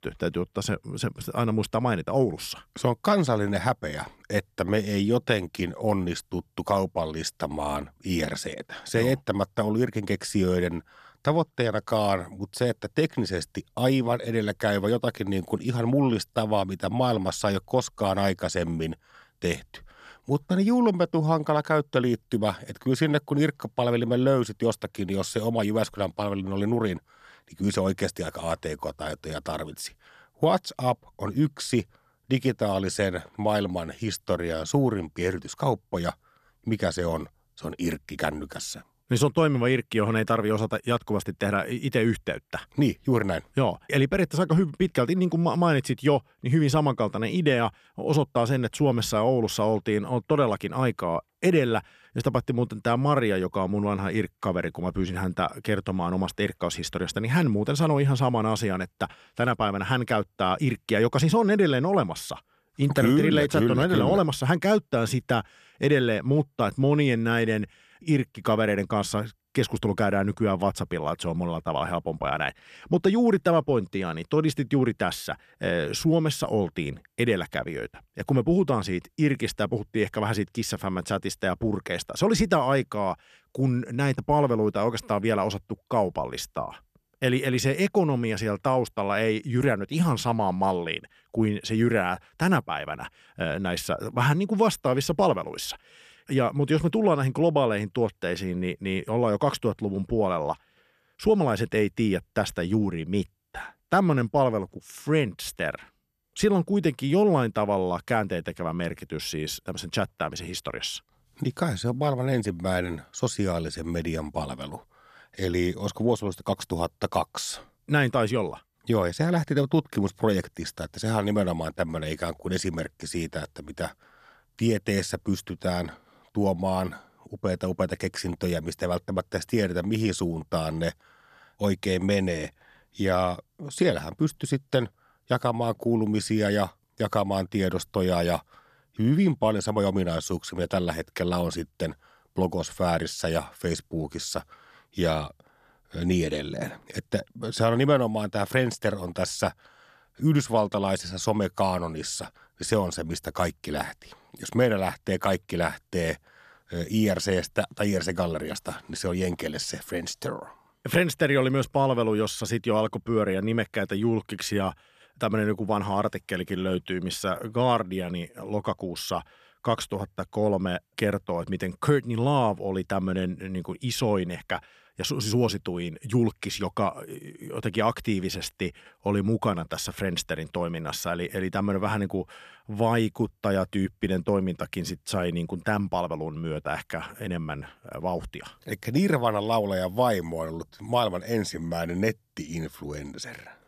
täytyy ottaa se, se, se aina muistaa mainita Oulussa. Se on kansallinen häpeä, että me ei jotenkin onnistuttu kaupallistamaan IRC. Se Joo. ei oli ollut Irkin keksijöiden tavoitteenakaan, mutta se, että teknisesti aivan edelläkäyvä jotakin niin kuin ihan mullistavaa, mitä maailmassa ei ole koskaan aikaisemmin tehty. Mutta ne julmetun hankala käyttöliittymä, että kyllä sinne kun irkka löysit jostakin, niin jos se oma Jyväskylän palvelin oli nurin, niin kyllä se oikeasti aika ATK-taitoja tarvitsi. WhatsApp on yksi digitaalisen maailman historian suurin erityiskauppoja. Mikä se on? Se on Irkki kännykässä. Niin se on toimiva irkki, johon ei tarvitse osata jatkuvasti tehdä itse yhteyttä. Niin, juuri näin. Joo, eli periaatteessa aika hyvin pitkälti, niin kuin ma- mainitsit jo, niin hyvin samankaltainen idea osoittaa sen, että Suomessa ja Oulussa oltiin todellakin aikaa edellä. Ja se muuten tämä Maria, joka on mun vanha irkkaveri, kun mä pyysin häntä kertomaan omasta irkkaushistoriasta, niin hän muuten sanoi ihan saman asian, että tänä päivänä hän käyttää irkkiä, joka siis on edelleen olemassa. asiassa Internet- no on edelleen kyllä. olemassa. Hän käyttää sitä edelleen, mutta että monien näiden Irkki-kavereiden kanssa keskustelu käydään nykyään WhatsAppilla, että se on monella tavalla helpompaa ja näin. Mutta juuri tämä pointti, Jani, todistit juuri tässä. Suomessa oltiin edelläkävijöitä. Ja kun me puhutaan siitä irkistä ja puhuttiin ehkä vähän siitä kissafämmän chatista ja purkeista, se oli sitä aikaa, kun näitä palveluita oikeastaan vielä osattu kaupallistaa. Eli, eli, se ekonomia siellä taustalla ei jyrännyt ihan samaan malliin kuin se jyrää tänä päivänä näissä vähän niin kuin vastaavissa palveluissa. Ja, mutta jos me tullaan näihin globaaleihin tuotteisiin, niin, niin ollaan jo 2000-luvun puolella. Suomalaiset ei tiedä tästä juuri mitään. Tämmöinen palvelu kuin Friendster. silloin on kuitenkin jollain tavalla käänteentekevä merkitys siis tämmöisen chattäämisen historiassa. Niin kai se on maailman ensimmäinen sosiaalisen median palvelu. Eli olisiko vuosiluista 2002? Näin taisi olla. Joo, ja sehän lähti tutkimusprojektista, että sehän on nimenomaan tämmöinen ikään kuin esimerkki siitä, että mitä tieteessä pystytään tuomaan upeita, upeita keksintöjä, mistä ei välttämättä edes tiedetä, mihin suuntaan ne oikein menee. Ja siellähän pystyi sitten jakamaan kuulumisia ja jakamaan tiedostoja ja hyvin paljon samoja ominaisuuksia, mitä tällä hetkellä on sitten blogosfäärissä ja Facebookissa ja niin edelleen. Että sehän on nimenomaan tämä Friendster on tässä yhdysvaltalaisessa somekaanonissa – se on se, mistä kaikki lähti. Jos meidän lähtee, kaikki lähtee IRCstä, tai irc tai IRC-galleriasta, niin se on Jenkeille se Friendster. Friendster oli myös palvelu, jossa sitten jo alkoi pyöriä nimekkäitä julkiksi ja tämmöinen joku vanha artikkelikin löytyy, missä Guardiani lokakuussa 2003 kertoo, että miten Courtney Love oli tämmöinen niin kuin isoin ehkä ja suosituin julkis, joka jotenkin aktiivisesti oli mukana tässä Friendsterin toiminnassa. Eli, eli tämmöinen vähän niin kuin vaikuttajatyyppinen toimintakin sit sai niin tämän palvelun myötä ehkä enemmän vauhtia. Eli Nirvana laulajan vaimo on ollut maailman ensimmäinen netti